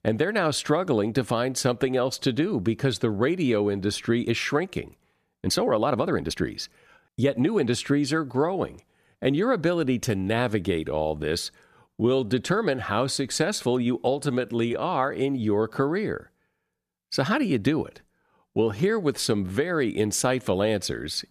and they're now struggling to find something else to do because the radio industry is shrinking, and so are a lot of other industries. Yet new industries are growing, and your ability to navigate all this will determine how successful you ultimately are in your career. So, how do you do it? Well, here with some very insightful answers